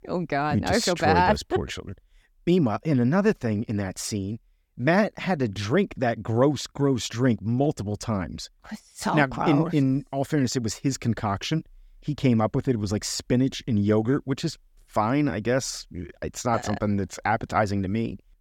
oh god, I feel so bad. those poor children. Meanwhile, in another thing in that scene, Matt had to drink that gross, gross drink multiple times. So now, gross. In, in all fairness, it was his concoction. He came up with it. It was like spinach and yogurt, which is fine, I guess. It's not uh, something that's appetizing to me.